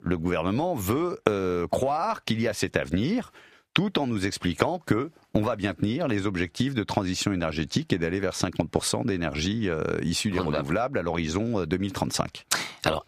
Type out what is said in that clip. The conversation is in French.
le gouvernement veut euh, croire qu'il y a cet avenir, tout en nous expliquant que on va bien tenir les objectifs de transition énergétique et d'aller vers 50% d'énergie euh, issue du renouvelable à l'horizon 2035. Alors,